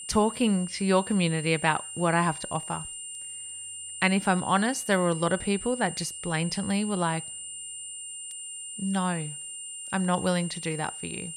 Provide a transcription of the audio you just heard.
talking to your community about what I have to offer? And if I'm honest, there were a lot of people that just blatantly were like, No, I'm not willing to do that for you.